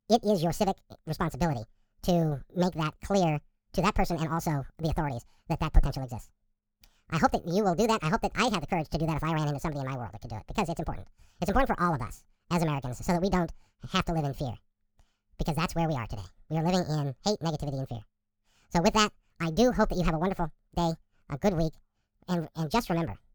it is your civic responsibility to make that clear to that person and also the authorities that that potential exists. I hope that you will do that. I hope that I have the courage to do that if I ran into somebody in my world that could do it because it's important. It's important for all of us as Americans so that we don't have to live in fear because that's where we are today we are living in hate negativity and fear so with that i do hope that you have a wonderful day a good week and and just remember